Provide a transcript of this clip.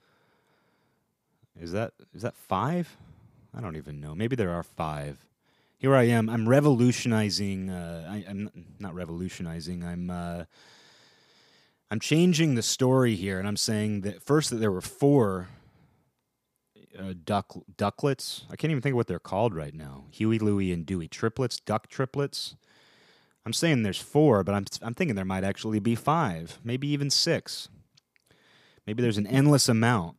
Is that is that five? I don't even know. Maybe there are five. Here I am. I'm revolutionizing. Uh, I, I'm not revolutionizing. I'm uh, I'm changing the story here, and I'm saying that first that there were four. Uh, duck ducklets i can't even think of what they're called right now huey louie and dewey triplets duck triplets i'm saying there's four but I'm, I'm thinking there might actually be five maybe even six maybe there's an endless amount